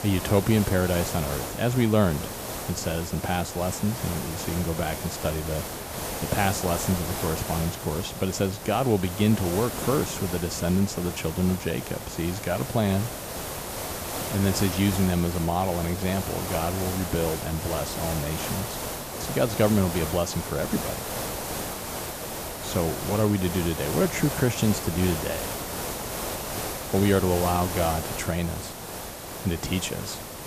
a utopian paradise on earth. As we learned, it says in past lessons, and so you can go back and study the, the past lessons of the correspondence course, but it says God will begin to work first with the descendants of the children of Jacob. See, He's got a plan and then it says using them as a model and example. God will rebuild and bless all nations. See, God's government will be a blessing for everybody. So, what are we to do today? What are true Christians to do today? Well, we are to allow God to train us and to teach us